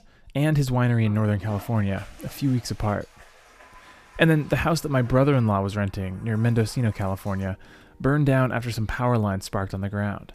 and his winery in Northern California, a few weeks apart. And then the house that my brother in law was renting near Mendocino, California, burned down after some power lines sparked on the ground.